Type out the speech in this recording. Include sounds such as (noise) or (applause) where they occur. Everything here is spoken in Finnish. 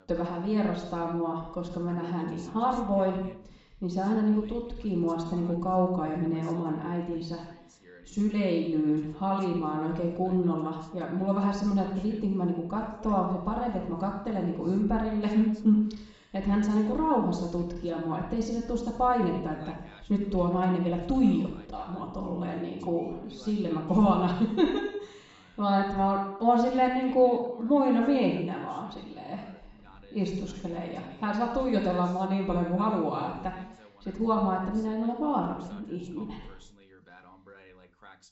vähän vierastaa mua, koska me nähdään niin harvoin. Niin se aina niin tutkii mua sitten niinku kaukaa ja menee oman äitinsä syleilyyn, halimaan oikein kunnolla. Ja mulla on vähän semmoinen, että kun mä niinku on onko se parempi, että mä kattelen niinku ympärille, (tosimus) että hän saa niinku rauhassa tutkia mua, ettei sille tule sitä painetta, että nyt tuo nainen vielä tuijottaa mua tolleen niinku sille mä kovana, (tosimus) vaan että mä oon, oon silleen niinku moina miehinä vaan, istuskele ja hän saa tuijotella mua niin paljon kuin haluaa, että sitten huomaa, että minä en ole vaarallinen ihminen.